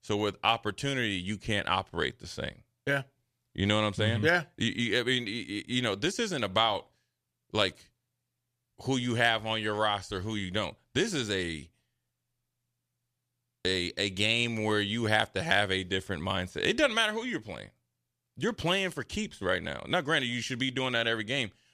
So with opportunity, you can't operate the same. Yeah, you know what I'm saying. Yeah, I mean, you know, this isn't about like who you have on your roster, who you don't. This is a a a game where you have to have a different mindset. It doesn't matter who you're playing. You're playing for keeps right now. Now granted, you should be doing that every game,